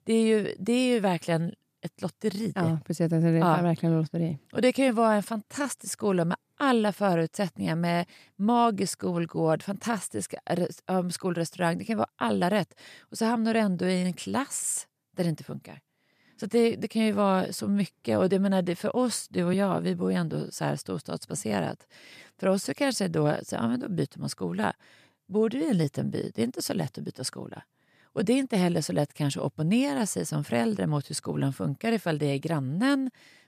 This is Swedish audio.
det, är ju, det är ju verkligen... Ett lotteri. Ja, det. Precis, det, är ja. verkligen lotteri. Och det kan ju vara en fantastisk skola med alla förutsättningar. Med magisk skolgård, fantastisk re- skolrestaurang. Det kan ju vara alla rätt. Och så hamnar du ändå i en klass där det inte funkar. Så att det, det kan ju vara så mycket. Och det jag menar det, För oss, du och jag, vi bor ju ändå så här storstadsbaserat. För oss så kanske då så, ja, men då byter man skola. Bor du i en liten by? Det är inte så lätt att byta skola. Och Det är inte heller så lätt kanske att opponera sig som förälder mot hur skolan funkar ifall det är grannen